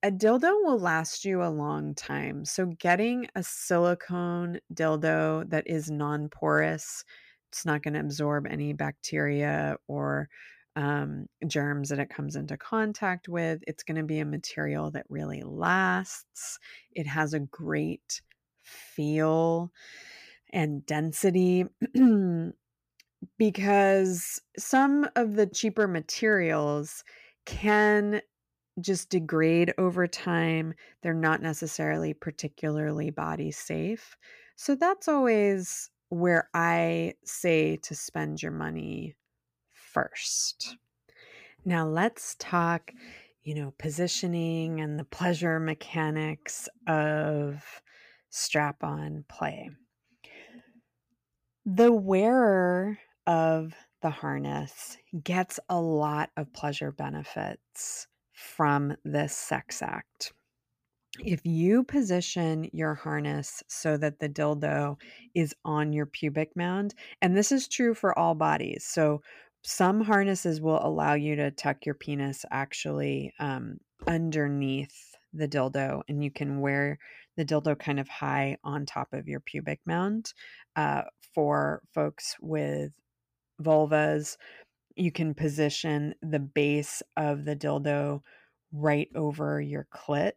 a dildo will last you a long time. So, getting a silicone dildo that is non-porous—it's not going to absorb any bacteria or um, germs that it comes into contact with. It's going to be a material that really lasts. It has a great feel. And density, because some of the cheaper materials can just degrade over time. They're not necessarily particularly body safe. So that's always where I say to spend your money first. Now let's talk, you know, positioning and the pleasure mechanics of strap on play. The wearer of the harness gets a lot of pleasure benefits from this sex act. If you position your harness so that the dildo is on your pubic mound, and this is true for all bodies, so some harnesses will allow you to tuck your penis actually um, underneath the dildo, and you can wear the dildo kind of high on top of your pubic mound. Uh, for folks with vulvas, you can position the base of the dildo right over your